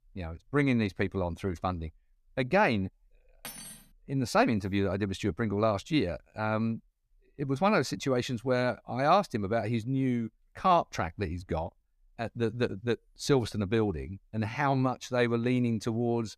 you know it's bringing these people on through funding again. In the same interview that I did with Stuart Pringle last year, um, it was one of those situations where I asked him about his new carp track that he's got at the, the, the Silverstone are building and how much they were leaning towards,